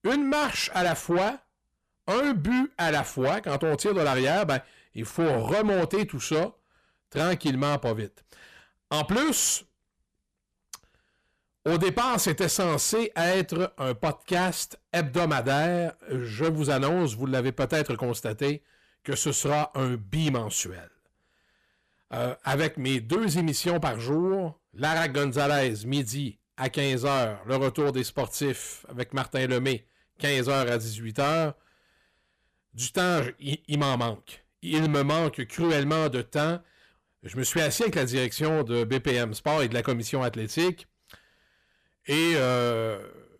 Une marche à la fois, un but à la fois, quand on tire de l'arrière, ben, il faut remonter tout ça tranquillement, pas vite. En plus... Au départ, c'était censé être un podcast hebdomadaire. Je vous annonce, vous l'avez peut-être constaté, que ce sera un bimensuel. Euh, avec mes deux émissions par jour, Lara Gonzalez, midi à 15h, Le Retour des Sportifs avec Martin Lemay, 15h à 18h, du temps, je, il, il m'en manque. Il me manque cruellement de temps. Je me suis assis avec la direction de BPM Sport et de la commission athlétique. Et